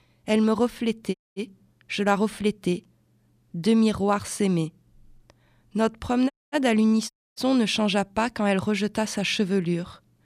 Elle me reflétait, je la reflétais. Deux miroirs s'aimaient. Notre promenade à l'unisson ne changea pas quand elle rejeta sa chevelure,